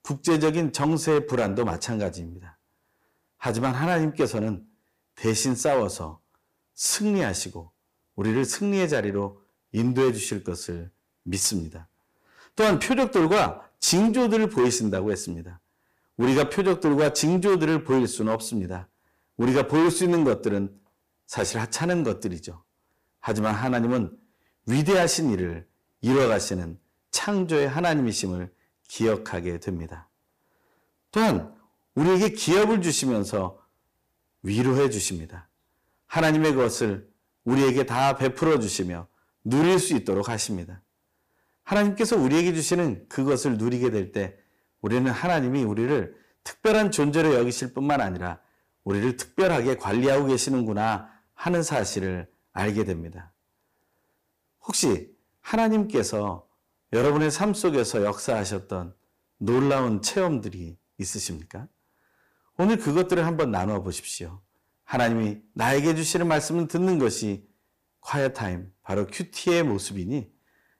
국제적인 정세의 불안도 마찬가지입니다. 하지만 하나님께서는 대신 싸워서 승리하시고, 우리를 승리의 자리로 인도해 주실 것을 믿습니다. 또한 표적들과 징조들을 보이신다고 했습니다. 우리가 표적들과 징조들을 보일 수는 없습니다. 우리가 보일 수 있는 것들은 사실 하찮은 것들이죠. 하지만 하나님은 위대하신 일을 이루어 가시는 창조의 하나님이심을 기억하게 됩니다. 또한 우리에게 기업을 주시면서 위로해 주십니다. 하나님의 것을 우리에게 다 베풀어 주시며 누릴 수 있도록 하십니다. 하나님께서 우리에게 주시는 그것을 누리게 될때 우리는 하나님이 우리를 특별한 존재로 여기실 뿐만 아니라 우리를 특별하게 관리하고 계시는구나 하는 사실을 알게 됩니다. 혹시 하나님께서 여러분의 삶 속에서 역사하셨던 놀라운 체험들이 있으십니까? 오늘 그것들을 한번 나누어 보십시오. 하나님이 나에게 주시는 말씀을 듣는 것이 Quiet Time, 바로 큐티의 모습이니